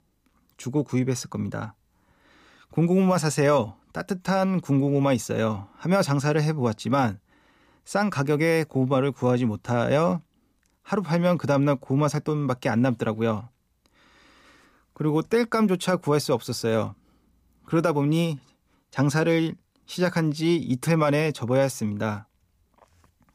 주고 구입했을 겁니다. 군고구마 사세요. 따뜻한 군고구마 있어요. 하며 장사를 해보았지만 싼 가격에 고구마를 구하지 못하여 하루 팔면 그 다음날 고구마 살 돈밖에 안 남더라고요. 그리고 땔감조차 구할 수 없었어요. 그러다 보니 장사를 시작한 지 이틀 만에 접어야 했습니다.